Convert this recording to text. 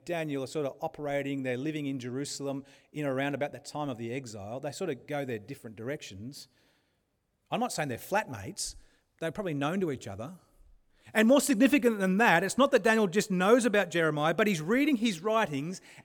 Daniel are sort of operating. They're living in Jerusalem in around about the time of the exile. They sort of go their different directions. I'm not saying they're flatmates, they're probably known to each other and more significant than that it's not that daniel just knows about jeremiah but he's reading his writings